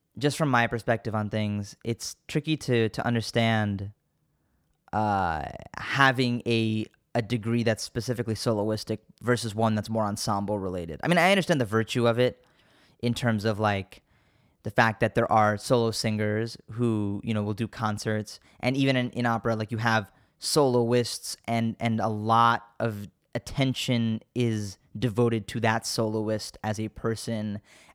just from my perspective on things it's tricky to to understand uh, having a a degree that's specifically soloistic versus one that's more ensemble related i mean i understand the virtue of it in terms of like the fact that there are solo singers who you know will do concerts and even in, in opera like you have soloists and and a lot of attention is Devoted to that soloist as a person